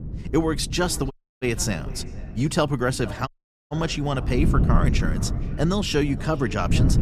It works just the way it sounds. You tell Progressive how much you want to pay for car insurance, and they'll show you coverage options